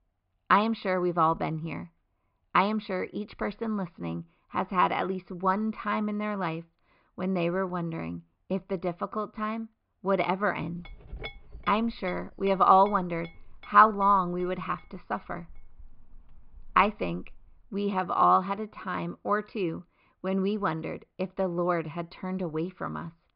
I am sure we've all been here. I am sure each person listening has had at least one time in their life when they were wondering if the difficult time would ever end. I am sure we have all wondered how long we would have to suffer. I think we have all had a time or two when we wondered if the Lord had turned away from us